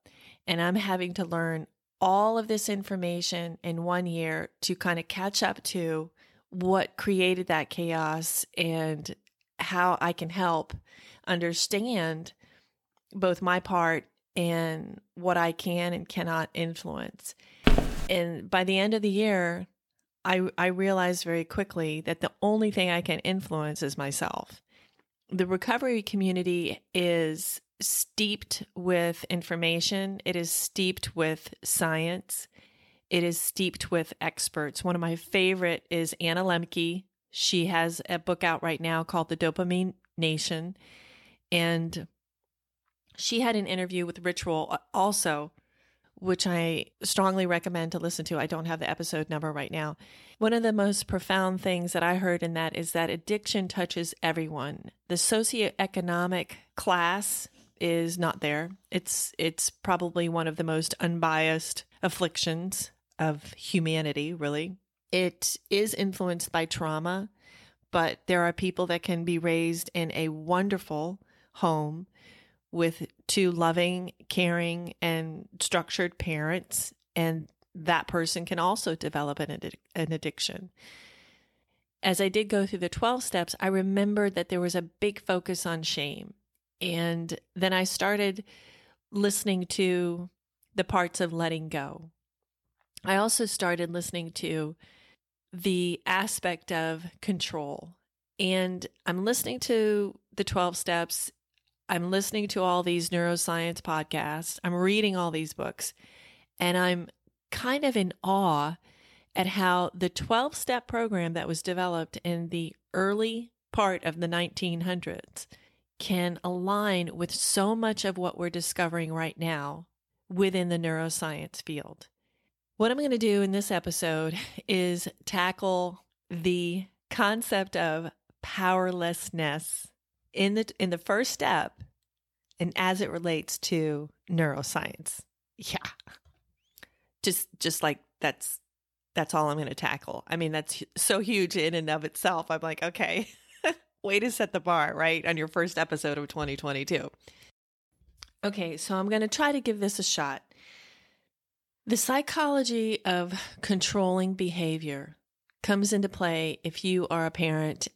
And I'm having to learn all of this information in one year to kind of catch up to what created that chaos and how I can help understand both my part and what I can and cannot influence. And by the end of the year, I realized very quickly that the only thing I can influence is myself. The recovery community is steeped with information. It is steeped with science. It is steeped with experts. One of my favorite is Anna Lemke. She has a book out right now called The Dopamine Nation. And she had an interview with Ritual also which i strongly recommend to listen to i don't have the episode number right now one of the most profound things that i heard in that is that addiction touches everyone the socioeconomic class is not there it's it's probably one of the most unbiased afflictions of humanity really it is influenced by trauma but there are people that can be raised in a wonderful home with two loving, caring, and structured parents. And that person can also develop an, add- an addiction. As I did go through the 12 steps, I remembered that there was a big focus on shame. And then I started listening to the parts of letting go. I also started listening to the aspect of control. And I'm listening to the 12 steps. I'm listening to all these neuroscience podcasts. I'm reading all these books and I'm kind of in awe at how the 12 step program that was developed in the early part of the 1900s can align with so much of what we're discovering right now within the neuroscience field. What I'm going to do in this episode is tackle the concept of powerlessness in the in the first step and as it relates to neuroscience yeah just just like that's that's all i'm gonna tackle i mean that's so huge in and of itself i'm like okay way to set the bar right on your first episode of 2022 okay so i'm gonna try to give this a shot the psychology of controlling behavior comes into play if you are a parent